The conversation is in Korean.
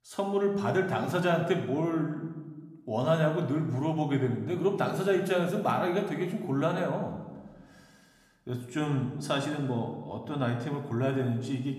선물을 받을 당사자한테 뭘 원하냐고 늘 물어보게 되는데, 그럼 당사자 입장에서는 말하기가 되게 좀 곤란해요. 그래서 좀 사실은 뭐 어떤 아이템을 골라야 되는지 이게